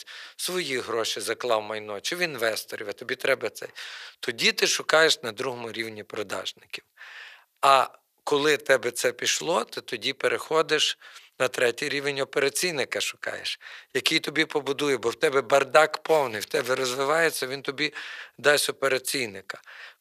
свої гроші, заклав майно, чи в інвесторів, а тобі треба це. Тоді ти шукаєш на другому рівні продажників. А коли тебе це пішло, ти тоді переходиш. На третій рівень операційника шукаєш, який тобі побудує, бо в тебе бардак повний, в тебе розвивається, він тобі дасть операційника.